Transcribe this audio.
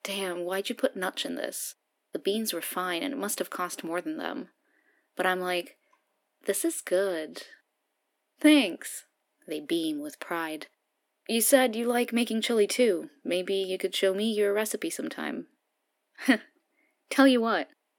damn, why'd you put nuts in this? The beans were fine and it must have cost more than them. But I'm like, this is good. Thanks. They beam with pride. You said you like making chili too. Maybe you could show me your recipe sometime. Tell you what,